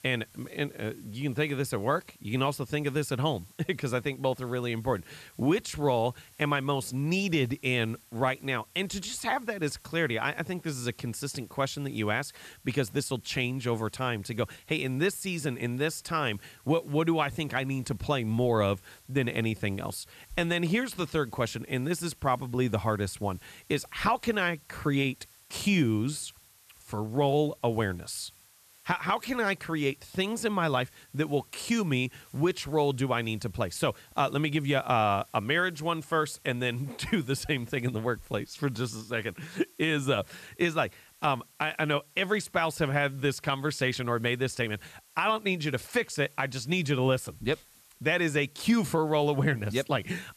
and, and uh, you can think of this at work. you can also think of this at home because I think both are really important. Which role am I most needed in right now? And to just have that as clarity, I, I think this is a consistent question that you ask because this will change over time to go, hey, in this season, in this time, what what do I think I need to play more of than anything else? And then here's the third question and this is probably the hardest one is how can I create cues for role awareness? How can I create things in my life that will cue me which role do I need to play? So uh, let me give you a, a marriage one first, and then do the same thing in the workplace for just a second. Is uh, is like um, I, I know every spouse have had this conversation or made this statement. I don't need you to fix it. I just need you to listen. Yep that is a cue for role awareness yep. like